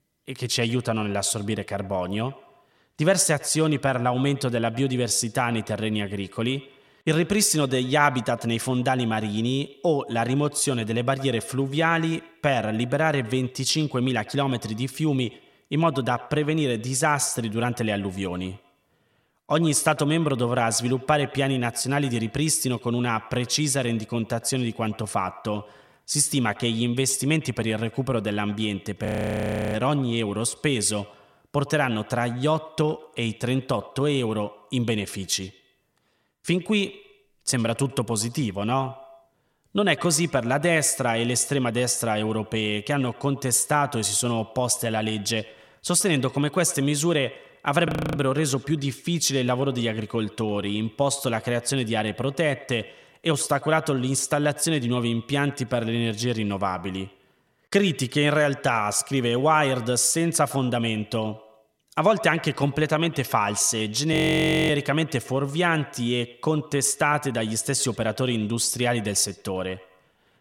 che ci aiutano nell'assorbire carbonio, diverse azioni per l'aumento della biodiversità nei terreni agricoli, il ripristino degli habitat nei fondali marini o la rimozione delle barriere fluviali per liberare 25.000 km di fiumi in modo da prevenire disastri durante le alluvioni. Ogni Stato membro dovrà sviluppare piani nazionali di ripristino con una precisa rendicontazione di quanto fatto. Si stima che gli investimenti per il recupero dell'ambiente per ogni euro speso porteranno tra gli 8 e i 38 euro in benefici. Fin qui sembra tutto positivo, no? Non è così per la destra e l'estrema destra europee che hanno contestato e si sono opposte alla legge sostenendo come queste misure avrebbero reso più difficile il lavoro degli agricoltori, imposto la creazione di aree protette e ostacolato l'installazione di nuovi impianti per le energie rinnovabili. Critiche in realtà, scrive Wired, senza fondamento, a volte anche completamente false, genericamente fuorvianti e contestate dagli stessi operatori industriali del settore.